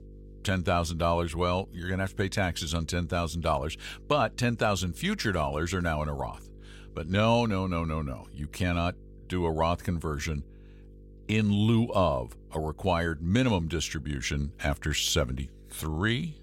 $10,000. Well, you're going to have to pay taxes on $10,000, but 10000 future dollars are now in a Roth. But no, no, no, no, no. You cannot do a Roth conversion. In lieu of a required minimum distribution after 73.